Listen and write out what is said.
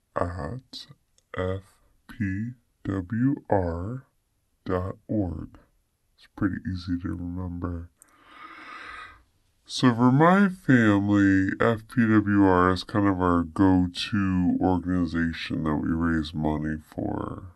at fpwr.org. It's pretty easy to remember. So, for my family, FPWR is kind of our go to organization that we raise money for.